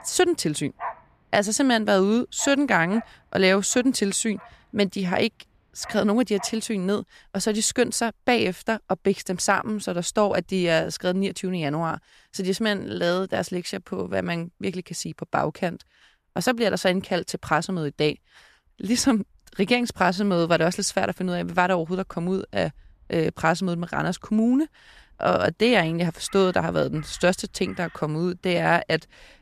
17 tilsyn. Altså simpelthen været ude 17 gange og lavet 17 tilsyn, men de har ikke, skrevet nogle af de her tilsyn ned, og så er de skyndt sig bagefter og bækket dem sammen, så der står, at de er skrevet den 29. januar. Så de har simpelthen lavet deres lektier på, hvad man virkelig kan sige på bagkant. Og så bliver der så indkaldt til pressemøde i dag. Ligesom regeringspressemøde var det også lidt svært at finde ud af, hvad der overhovedet kom ud af pressemødet med Randers Kommune og det jeg egentlig har forstået der har været den største ting der er kommet ud det er at